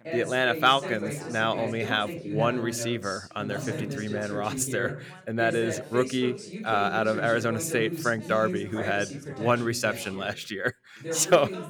the atlanta falcons now only have one receiver on their 53 man roster and that is rookie uh, out of arizona state frank darby who had one reception last year so